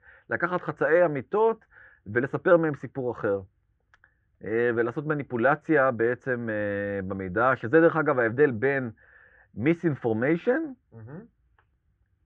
לקחת חצאי אמיתות ולספר מהם סיפור אחר. ולעשות מניפולציה בעצם במידע, שזה דרך אגב ההבדל בין... מיס אינפורמיישן, mm-hmm.